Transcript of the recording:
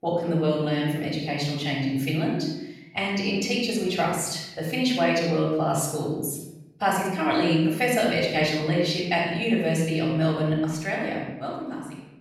what can the world learn from educational change in finland and in teachers we trust the finnish way to world-class schools parsi is currently professor of educational leadership at the university of melbourne australia welcome parsi